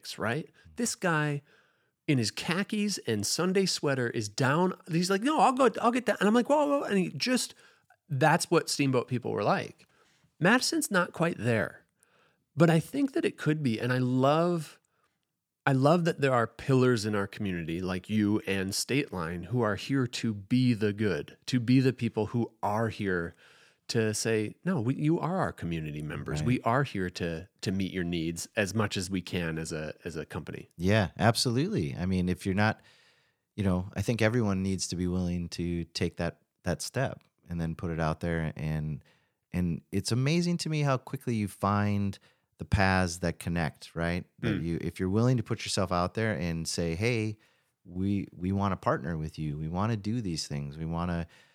right? This guy in his khakis and Sunday sweater is down. He's like, no, I'll go, I'll get that. And I'm like, whoa, whoa. And he just that's what steamboat people were like. Madison's not quite there, but I think that it could be. And I love. I love that there are pillars in our community like you and StateLine who are here to be the good, to be the people who are here to say, no, we, you are our community members. Right. We are here to to meet your needs as much as we can as a as a company. Yeah, absolutely. I mean, if you're not, you know, I think everyone needs to be willing to take that that step and then put it out there and and it's amazing to me how quickly you find the paths that connect right that mm. you if you're willing to put yourself out there and say hey we we want to partner with you we want to do these things we want to